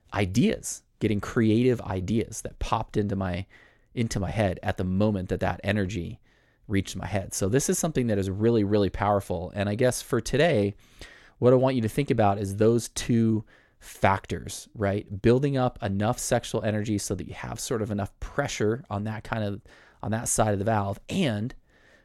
ideas, getting creative ideas that popped into my into my head at the moment that that energy reached my head. So this is something that is really really powerful and I guess for today what I want you to think about is those two factors, right? Building up enough sexual energy so that you have sort of enough pressure on that kind of on that side of the valve and